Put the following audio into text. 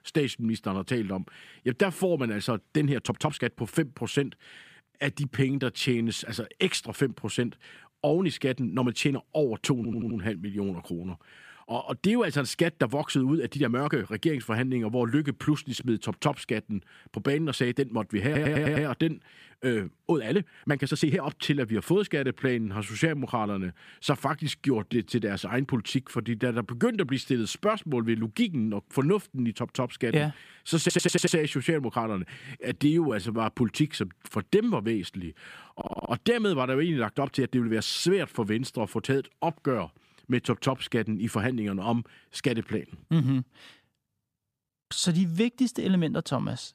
statsministeren har talt om, ja, der får man altså den her top-top-skat på 5% af de penge, der tjenes. Altså ekstra 5% oven i skatten, når man tjener over 2,5 millioner kroner. Og det er jo altså en skat, der voksede ud af de der mørke regeringsforhandlinger, hvor Løkke pludselig smed top-top-skatten på banen og sagde, den måtte vi have, og den øh, åd alle. Man kan så se herop til, at vi har fået skatteplanen, har Socialdemokraterne så faktisk gjort det til deres egen politik, fordi da der begyndte at blive stillet spørgsmål ved logikken og fornuften i top-top-skatten, ja. så sagde Socialdemokraterne, at det jo altså var politik, som for dem var væsentlig. Og dermed var der jo egentlig lagt op til, at det ville være svært for Venstre at få taget et opgør med top top i forhandlingerne om skatteplanen. Mm-hmm. Så de vigtigste elementer, Thomas,